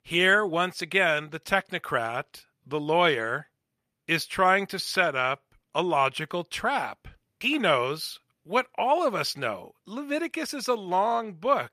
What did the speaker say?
Here, once again, the technocrat, the lawyer, is trying to set up a logical trap. He knows. What all of us know. Leviticus is a long